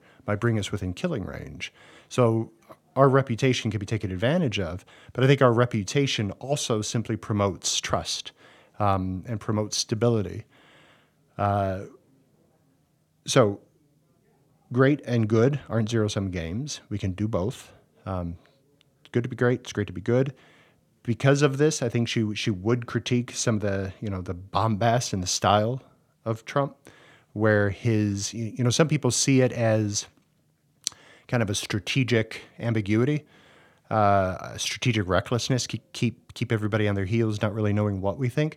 might bring us within killing range. so our reputation can be taken advantage of, but i think our reputation also simply promotes trust. Um, and promote stability. Uh, so, great and good aren't zero-sum games. We can do both. Um, good to be great. It's great to be good. Because of this, I think she, she would critique some of the you know, the bombast and the style of Trump, where his you know some people see it as kind of a strategic ambiguity. Uh, strategic recklessness keep, keep keep everybody on their heels not really knowing what we think